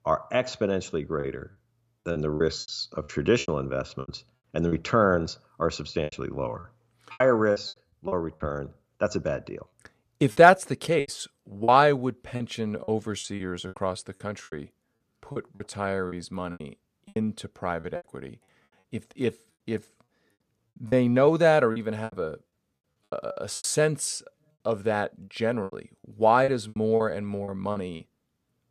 are exponentially greater than the risks of traditional investments, and the returns are substantially lower. Higher risk, lower return, that's a bad deal. If that's the case, why would pension overseers across the country? put retirees money into private equity if if if they know that or even have a, a a sense of that generally why does more and more money